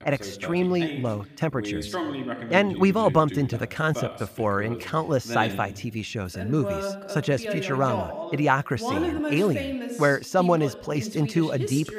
at extremely low temperatures. And we've all bumped into the concept before in countless sci fi TV shows and movies, such as Futurama, Idiocracy, and Alien, where someone is placed into a deep,